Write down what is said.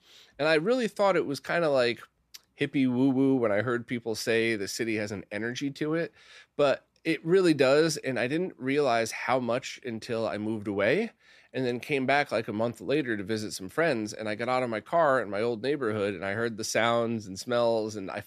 and i really thought it was kind of like hippie woo woo when i heard people say the city has an energy to it but it really does and i didn't realize how much until i moved away and then came back like a month later to visit some friends and i got out of my car in my old neighborhood and i heard the sounds and smells and i